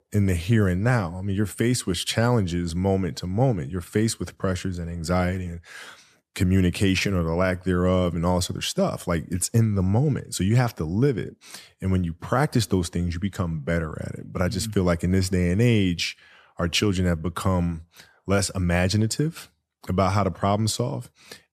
in the here and now. I mean, you're faced with challenges moment to moment. You're faced with pressures and anxiety and communication or the lack thereof and all this other stuff like it's in the moment so you have to live it and when you practice those things you become better at it but i just mm-hmm. feel like in this day and age our children have become less imaginative about how to problem solve